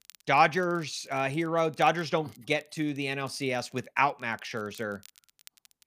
Dodgers uh, hero. Dodgers don't get to the NLCS without Max Scherzer.